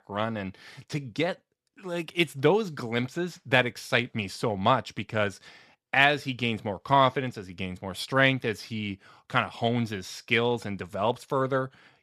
run. And to get like, it's those glimpses that excite me so much because. As he gains more confidence, as he gains more strength, as he kind of hones his skills and develops further,